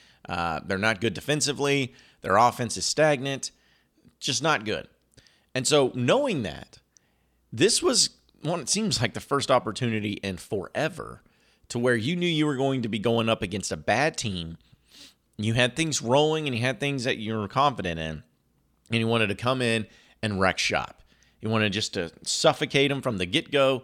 uh, they're not good defensively their offense is stagnant just not good. And so, knowing that, this was what it seems like the first opportunity in forever to where you knew you were going to be going up against a bad team. You had things rolling and you had things that you were confident in, and you wanted to come in and wreck shop. You wanted just to suffocate them from the get go.